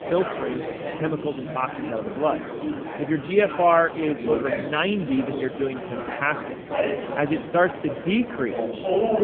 filtering chemicals and toxins out of the blood if your GFR is over 90, then you're doing fantastic. As it starts to decrease,